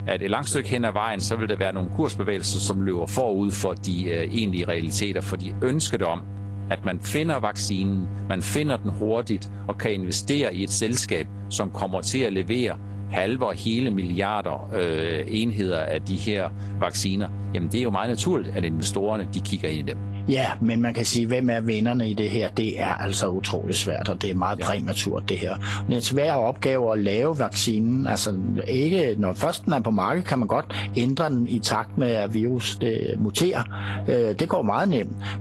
at et langt stykke hen ad vejen, så vil der være nogle kursbevægelser, som løber forud for de øh, egentlige realiteter, for de ønsker det om, at man finder vaccinen, man finder den hurtigt, og kan investere i et selskab, som kommer til at levere. Halv og hele milliarder øh, enheder af de her vacciner. Jamen det er jo meget naturligt at investorerne de kigger ind i dem. Ja, men man kan sige, hvem er vinderne i det her, det er altså utrolig svært, og det er meget ja. prematurt det her. Det er svær opgave at lave vaccinen, altså ikke når først den er på marked, kan man godt ændre den i takt med at virus det muterer. Det går meget nemt,